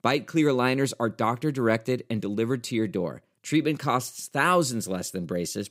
bite clear aligners are doctor directed and delivered to your door treatment costs thousands less than braces